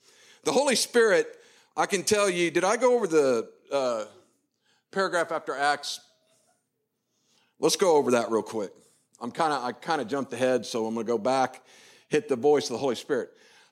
the holy spirit i can tell you did i go over the uh, paragraph after acts let's go over that real quick i'm kind of i kind of jumped ahead so i'm gonna go back hit the voice of the holy spirit